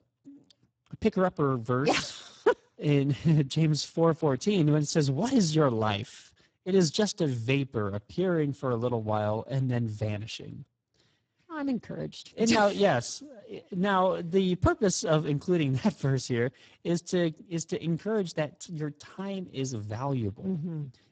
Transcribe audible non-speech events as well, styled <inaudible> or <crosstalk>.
picker upper verse yeah. <laughs> in James 414 when it says, What is your life? It is just a vapor appearing for a little while and then vanishing. I'm encouraged and now. <laughs> yes, now the purpose of including that verse here is to is to encourage that your time is valuable.